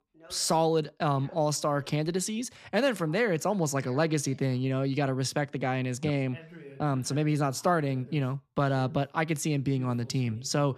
solid um, all-star candidacies and then from there it's almost like a legacy thing you know you gotta respect the guy in his yep. game um, so maybe he's not starting, you know, but uh, but I could see him being on the team. So